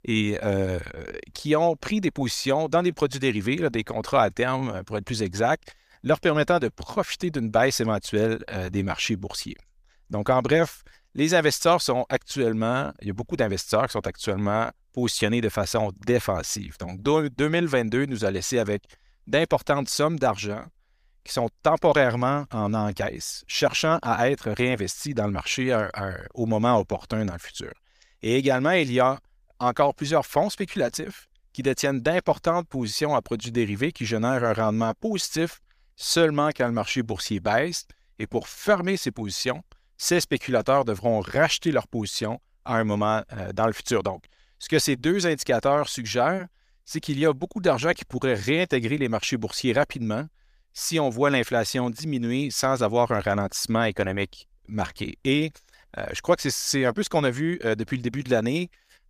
et euh, qui ont pris des positions dans des produits dérivés, là, des contrats à terme, pour être plus exact, leur permettant de profiter d'une baisse éventuelle euh, des marchés boursiers. Donc, en bref, les investisseurs sont actuellement, il y a beaucoup d'investisseurs qui sont actuellement positionnés de façon défensive. Donc, 2022 nous a laissé avec d'importantes sommes d'argent qui sont temporairement en encaisse, cherchant à être réinvestis dans le marché au moment opportun dans le futur. Et également, il y a encore plusieurs fonds spéculatifs qui détiennent d'importantes positions à produits dérivés qui génèrent un rendement positif seulement quand le marché boursier baisse. Et pour fermer ces positions, ces spéculateurs devront racheter leurs positions à un moment dans le futur. Donc, ce que ces deux indicateurs suggèrent, c'est qu'il y a beaucoup d'argent qui pourrait réintégrer les marchés boursiers rapidement si on voit l'inflation diminuer sans avoir un ralentissement économique marqué. Et euh, je crois que c'est, c'est un peu ce qu'on a vu euh, depuis le début de l'année. Euh,